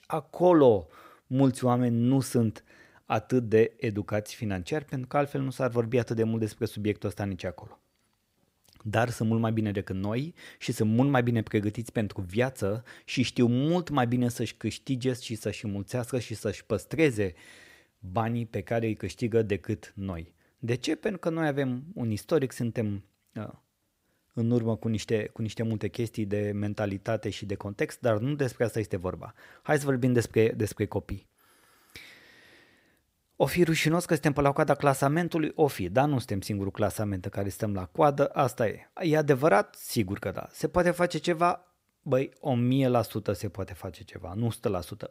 acolo mulți oameni nu sunt atât de educați financiari, pentru că altfel nu s-ar vorbi atât de mult despre subiectul ăsta nici acolo. Dar sunt mult mai bine decât noi și sunt mult mai bine pregătiți pentru viață și știu mult mai bine să-și câștige și să-și mulțească și să-și păstreze banii pe care îi câștigă decât noi. De ce? Pentru că noi avem un istoric, suntem în urmă cu niște, cu niște multe chestii de mentalitate și de context, dar nu despre asta este vorba. Hai să vorbim despre, despre copii. O fi rușinos că suntem pe la coada clasamentului? O fi, da? Nu suntem singurul clasament care stăm la coadă, asta e. E adevărat? Sigur că da. Se poate face ceva? Băi, 1000% se poate face ceva, nu